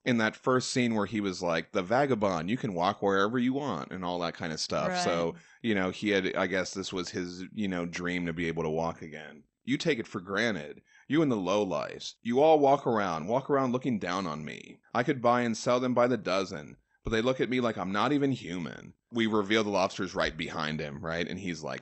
in that first scene where he was like the vagabond you can walk wherever you want and all that kind of stuff right. so you know he had i guess this was his you know dream to be able to walk again you take it for granted you and the low lifes you all walk around walk around looking down on me i could buy and sell them by the dozen but they look at me like i'm not even human we reveal the lobsters right behind him right and he's